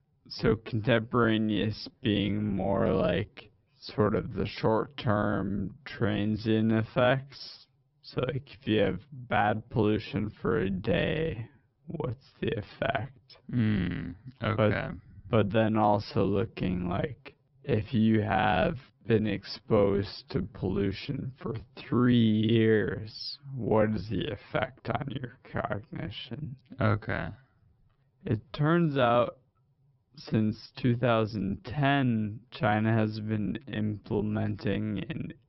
so contemporaneous being more like sort of the short-term transient effects so, like, if you have bad pollution for a day, what's the effect? Mm, okay. But, but then also looking like if you have been exposed to pollution for three years, what is the effect on your cognition? Okay. It turns out since 2010, China has been implementing an